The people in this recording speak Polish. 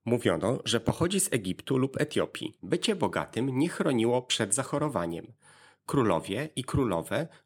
Mówiono, że pochodzi z Egiptu lub Etiopii. Bycie bogatym nie chroniło przed zachorowaniem. Królowie i królowe